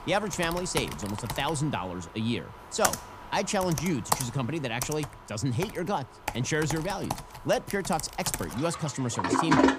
The average family saves almost $1000 a year. So, I challenge you to choose a company that actually doesn't hate your guts and shares your values. Let Pure Talk's expert US customer service team